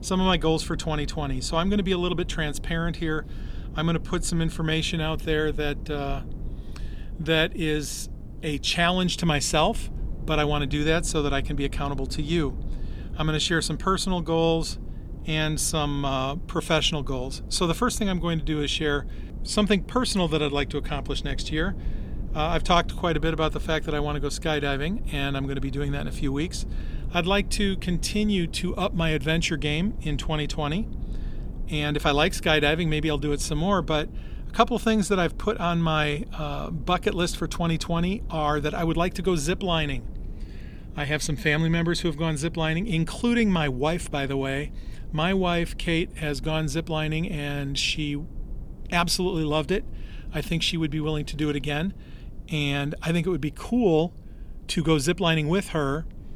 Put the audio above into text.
some of my goals for 2020. So I'm going to be a little bit transparent here. I'm going to put some information out there that, uh, that is a challenge to myself, but I want to do that so that I can be accountable to you. I'm going to share some personal goals. And some uh, professional goals. So, the first thing I'm going to do is share something personal that I'd like to accomplish next year. Uh, I've talked quite a bit about the fact that I want to go skydiving, and I'm going to be doing that in a few weeks. I'd like to continue to up my adventure game in 2020. And if I like skydiving, maybe I'll do it some more. But a couple of things that I've put on my uh, bucket list for 2020 are that I would like to go zip lining. I have some family members who have gone zip lining, including my wife, by the way. My wife, Kate, has gone zip lining and she absolutely loved it. I think she would be willing to do it again. And I think it would be cool to go zip lining with her.